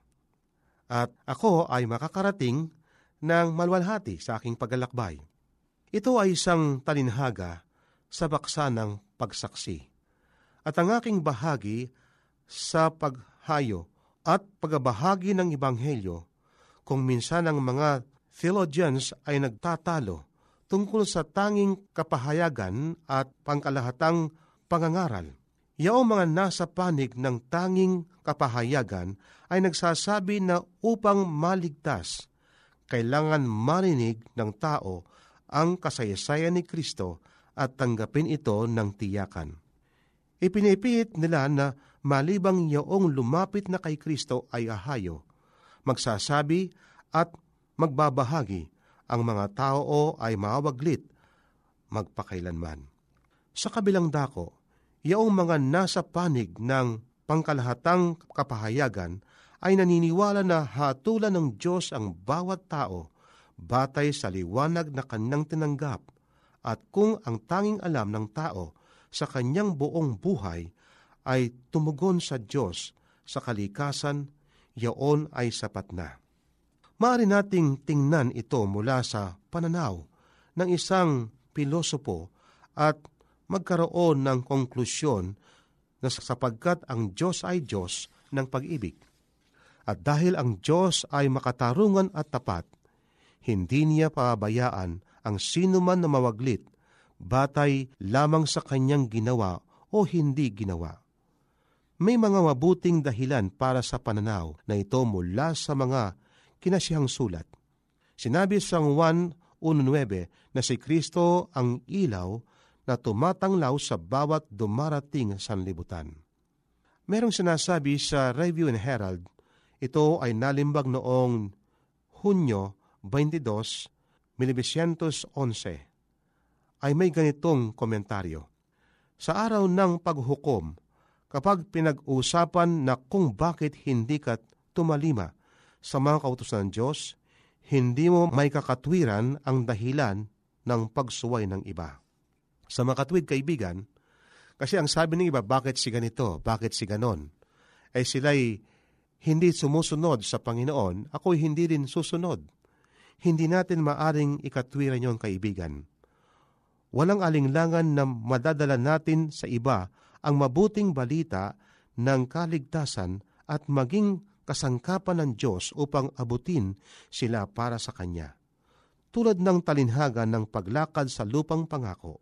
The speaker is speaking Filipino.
At ako ay makakarating ng malwalhati sa aking pagalakbay. Ito ay isang talinhaga sa baksa ng pagsaksi. At ang aking bahagi sa paghayo at pagabahagi ng Ibanghelyo, kung minsan ang mga theologians ay nagtatalo tungkol sa tanging kapahayagan at pangkalahatang pangangaral. Yao mga nasa panig ng tanging kapahayagan ay nagsasabi na upang maligtas, kailangan marinig ng tao ang kasayasayan ni Kristo at tanggapin ito ng tiyakan. Ipinipihit nila na malibang yaong lumapit na kay Kristo ay ahayo, magsasabi at magbabahagi ang mga tao ay mawaglit magpakailanman. Sa kabilang dako, iyong mga nasa panig ng pangkalahatang kapahayagan ay naniniwala na hatulan ng Diyos ang bawat tao batay sa liwanag na kanyang tinanggap at kung ang tanging alam ng tao sa kanyang buong buhay ay tumugon sa Diyos sa kalikasan, iyon ay sapat na." Maaari nating tingnan ito mula sa pananaw ng isang pilosopo at magkaroon ng konklusyon na sapagkat ang Diyos ay Diyos ng pag-ibig. At dahil ang Diyos ay makatarungan at tapat, hindi niya paabayaan ang sino man na mawaglit batay lamang sa kanyang ginawa o hindi ginawa. May mga mabuting dahilan para sa pananaw na ito mula sa mga kina kinasihang sulat. Sinabi sa 1.19 na si Kristo ang ilaw na tumatanglaw sa bawat dumarating sanlibutan. Merong sinasabi sa Review and Herald, ito ay nalimbag noong Hunyo 22, 1911. Ay may ganitong komentaryo. Sa araw ng paghukom, kapag pinag-usapan na kung bakit hindi ka tumalima, sa mga kautos ng Diyos, hindi mo may kakatwiran ang dahilan ng pagsuway ng iba. Sa mga katwid kaibigan, kasi ang sabi ng iba, bakit si ganito, bakit si ganon, ay sila sila'y hindi sumusunod sa Panginoon, ako hindi rin susunod. Hindi natin maaring ikatwiran yung kaibigan. Walang alinglangan na madadala natin sa iba ang mabuting balita ng kaligtasan at maging kasangkapan ng Diyos upang abutin sila para sa Kanya. Tulad ng talinhaga ng paglakad sa lupang pangako,